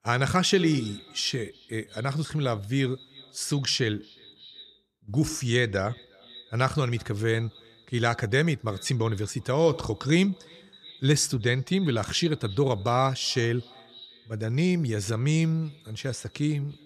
ההנחה שלי היא שאנחנו צריכים להעביר סוג של גוף ידע, אנחנו, אני מתכוון, קהילה אקדמית, מרצים באוניברסיטאות, חוקרים, לסטודנטים, ולהכשיר את הדור הבא של בדענים, יזמים, אנשי עסקים,